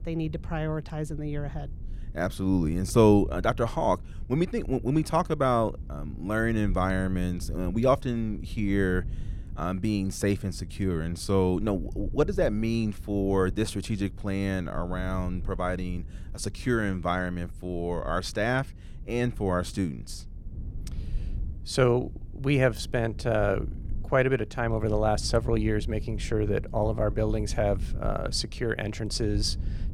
they need to prioritize in the year ahead absolutely and so uh, dr hawk when we think when we talk about um, learning environments uh, we often hear um, being safe and secure. And so, you know, what does that mean for this strategic plan around providing a secure environment for our staff and for our students? So, we have spent uh, quite a bit of time over the last several years making sure that all of our buildings have uh, secure entrances,